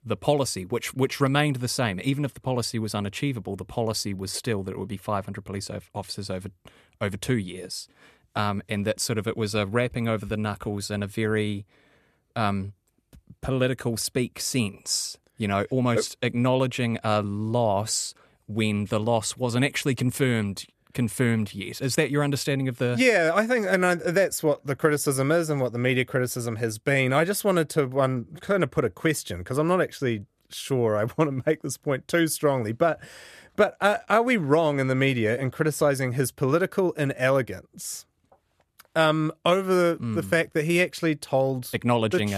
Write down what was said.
the policy which, which remained the same even if the policy was unachievable the policy was still that it would be 500 police o- officers over over two years um, and that sort of it was a wrapping over the knuckles in a very um, political speak sense you know almost oh. acknowledging a loss when the loss wasn't actually confirmed Confirmed yet? Is that your understanding of the? Yeah, I think, and I, that's what the criticism is, and what the media criticism has been. I just wanted to one kind of put a question because I'm not actually sure I want to make this point too strongly, but but are, are we wrong in the media in criticizing his political inelegance um, over the, mm. the fact that he actually told, acknowledging,